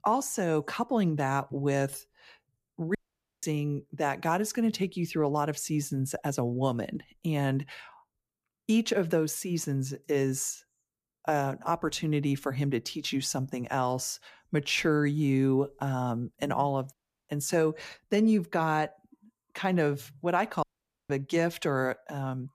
also coupling that with realizing that god is going to take you through a lot of seasons as a woman and each of those seasons is an opportunity for him to teach you something else mature you um, and all of that and so then you've got kind of what i call of a gift or um,